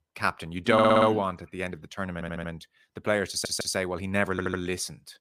captain. You don't mm. want at the end of the tournament the players to say, well, he never listened.